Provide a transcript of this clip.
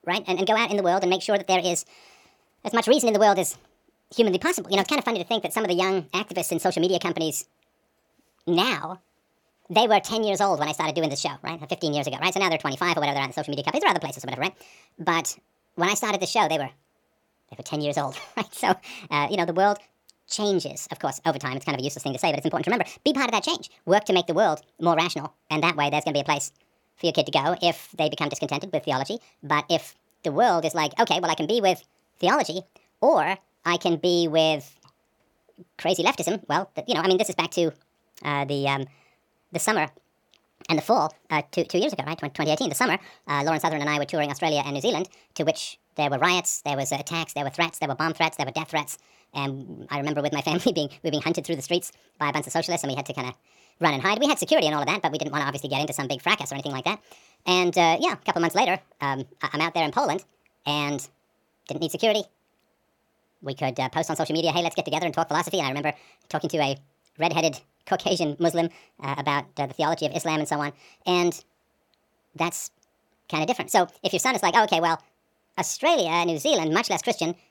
right and, and go out in the world and make sure that there is as much reason in the world as humanly possible you know it's kind of funny to think that some of the young activists in social media companies now they were 10 years old when i started doing this show right 15 years ago right so now they're 25 or whatever they're on the social media companies or other places or whatever right but when i started this show they were they were 10 years old right so uh, you know the world changes of course over time it's kind of a useless thing to say but it's important to remember be part of that change work to make the world more rational and that way there's going to be a place for your kid to go if they become discontented with theology, but if the world is like okay, well, I can be with theology, or I can be with crazy leftism. Well, the, you know, I mean, this is back to uh, the um, the summer and the fall uh, two two years ago, right? Twenty eighteen. The summer, uh, Lauren Southern and I were touring Australia and New Zealand, to which there were riots there was uh, attacks there were threats there were bomb threats there were death threats and i remember with my family being we were being hunted through the streets by a bunch of socialists and we had to kind of run and hide we had security and all of that but we didn't want to obviously get into some big fracas or anything like that and uh, yeah a couple of months later um, I- i'm out there in poland and didn't need security we could uh, post on social media, hey, let's get together and talk philosophy. And I remember talking to a redheaded Caucasian Muslim uh, about uh, the theology of Islam and so on. And that's kind of different. So if your son is like, oh, okay, well, Australia, New Zealand, much less Christian,